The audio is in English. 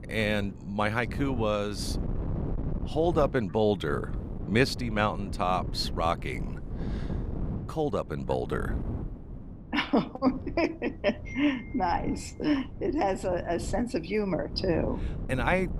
and my haiku was Hold up in Boulder, misty mountaintops rocking. Cold up in Boulder. Nice. It has a, a sense of humor too. And I